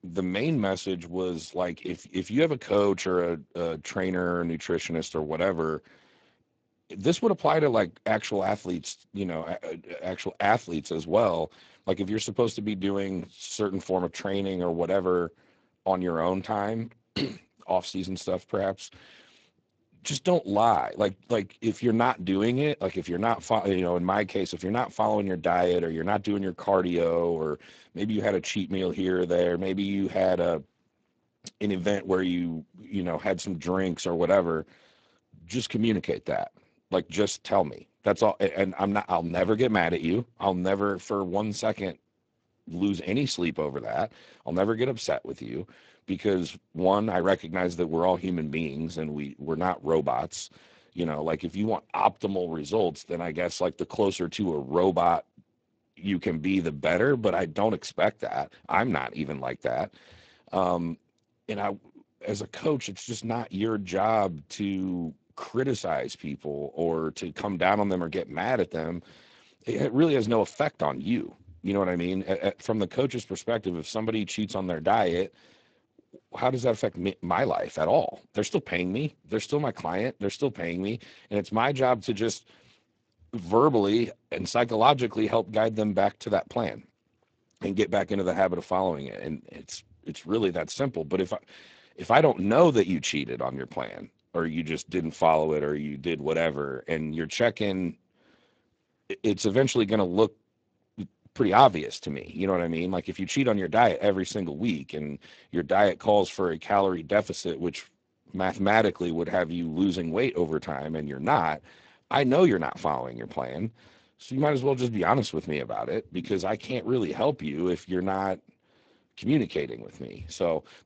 the main message was like if if you have a coach or a, a trainer or a nutritionist or whatever this would apply to like actual athletes you know a, actual athletes as well like if you're supposed to be doing certain form of training or whatever on your own time off season stuff perhaps just don't lie like like if you're not doing it like if you're not you know in my case if you're not following your diet or you're not doing your cardio or maybe you had a cheat meal here or there maybe you had a an event where you you know had some drinks or whatever just communicate that like just tell me that's all and i'm not i'll never get mad at you i'll never for one second lose any sleep over that i'll never get upset with you because one i recognize that we're all human beings and we, we're not robots you know like if you want optimal results then i guess like the closer to a robot you can be the better but i don't expect that i'm not even like that um, and i as a coach it's just not your job to criticize people or to come down on them or get mad at them it really has no effect on you you know what I mean? From the coach's perspective, if somebody cheats on their diet, how does that affect me, my life at all? They're still paying me. They're still my client. They're still paying me. And it's my job to just verbally and psychologically help guide them back to that plan and get back into the habit of following it. And it's it's really that simple. But if I, if I don't know that you cheated on your plan or you just didn't follow it or you did whatever and you're checking, it's eventually going to look pretty obvious to me. You know what I mean? Like if you cheat on your diet every single week and your diet calls for a calorie deficit which mathematically would have you losing weight over time and you're not, I know you're not following your plan. So you might as well just be honest with me about it because I can't really help you if you're not communicating with me. So